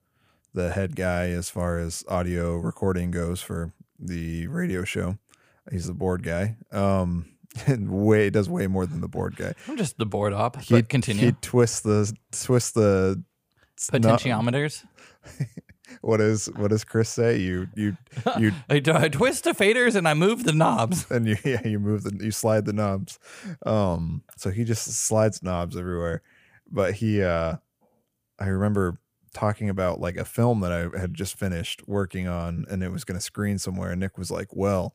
the head guy as far as audio recording goes for the radio show. He's the board guy. Um, and way does way more than the board guy. I'm just the board op. But he'd continue. He twists the twist the. Potentiometers. No- what is what does Chris say? You you you. I, d- I twist the faders and I move the knobs. and you, yeah, you move the you slide the knobs. Um. So he just slides knobs everywhere. But he, uh, I remember talking about like a film that I had just finished working on, and it was going to screen somewhere. And Nick was like, "Well,